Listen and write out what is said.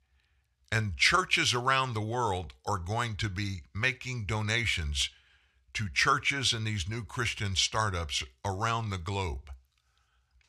and churches around the world are going to be making donations to churches and these new Christian startups around the globe.